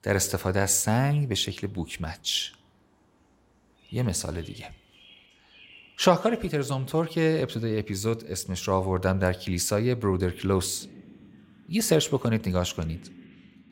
در استفاده از سنگ به شکل بوکمچ یه مثال دیگه شاهکار پیتر زومتور که ابتدای اپیزود اسمش را آوردم در کلیسای برودر کلوس یه سرچ بکنید نگاش کنید